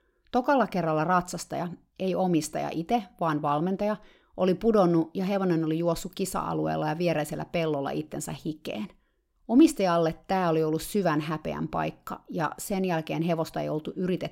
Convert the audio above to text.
Tokalla kerralla ratsastaja, ei omistaja itse, vaan valmentaja, oli pudonnut ja hevonen oli juossut kisa-alueella ja viereisellä pellolla itsensä hikeen. Omistajalle tämä oli ollut syvän häpeän paikka ja sen jälkeen hevosta ei oltu